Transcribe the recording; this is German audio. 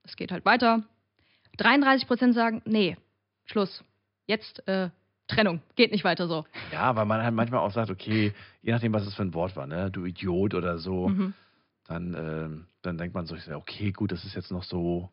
es geht halt weiter. 33% sagen, nee, Schluss, jetzt äh, Trennung, geht nicht weiter so. Ja, weil man halt manchmal auch sagt, okay, je nachdem, was das für ein Wort war, ne, du Idiot oder so, mhm. dann, äh, dann denkt man so, okay, gut, das ist jetzt noch so,